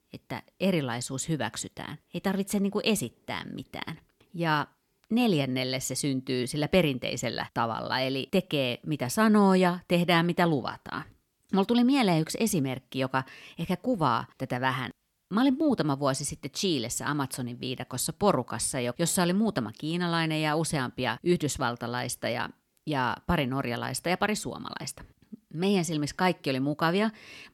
erilaisuus hyväksytään. Ei tarvitse niinku esittää mitään. Ja neljännelle se syntyy sillä perinteisellä tavalla. Eli tekee mitä sanoo ja tehdään mitä luvataan. Mulla tuli mieleen yksi esimerkki, joka ehkä kuvaa tätä vähän. Mä olin muutama vuosi sitten Chiilessä Amazonin viidakossa porukassa, jo, jossa oli muutama kiinalainen ja useampia yhdysvaltalaista ja, ja pari norjalaista ja pari suomalaista. Meidän silmissä kaikki oli mukavia,